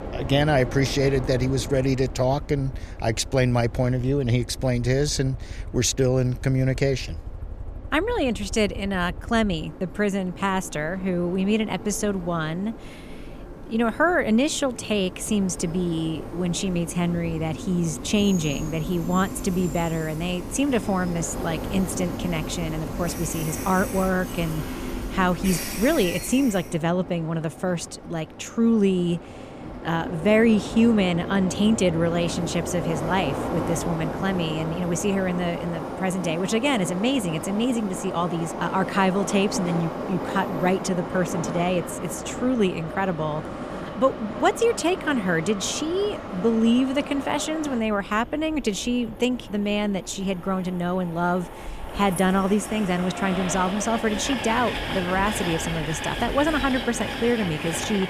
again, I appreciated that he was ready to talk. And I explained my point of view, and he explained his, and we're still in communication. I'm really interested in uh, Clemmy, the prison pastor, who we meet in episode one. You know, her initial take seems to be when she meets Henry that he's changing, that he wants to be better. And they seem to form this like instant connection. And of course, we see his artwork and how he's really, it seems like developing one of the first like truly. Uh, very human, untainted relationships of his life with this woman, Clemmy. and you know we see her in the in the present day, which again is amazing. It's amazing to see all these uh, archival tapes, and then you you cut right to the person today. It's it's truly incredible. But what's your take on her? Did she believe the confessions when they were happening? Did she think the man that she had grown to know and love had done all these things and was trying to absolve himself? Or did she doubt the veracity of some of this stuff? That wasn't 100% clear to me because she,